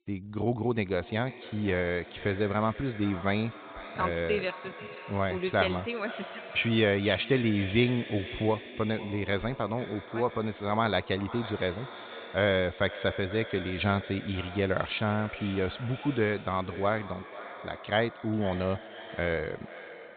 des gros gros négociants qui, euh, qui faisaient vraiment plus des vins. Quantité euh, versus qualité. Ouais, ou ouais, puis euh, ils achetaient les vignes au poids, na- les raisins, pardon, au poids, ouais. pas nécessairement à la qualité du raisin. Euh, fait que ça faisait que les gens irriguaient leurs champs. Puis il y a beaucoup de, d'endroits, donc la crête, où on a euh,